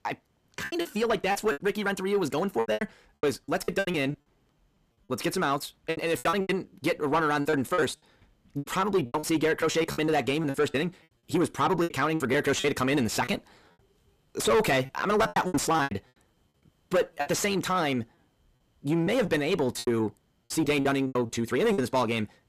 i kind of feel like that's what ricky renteria was going for there was let's get dunning in let's get some outs and and if dunning didn't get a runner on third and first you probably don't see garrett crochet come into that game in the first inning he was probably accounting for Garrett Crochet to come in in the second, so okay, I'm gonna let that one slide. But at the same time, you may have been able to see Dane Dunning go two, three innings in this ball game,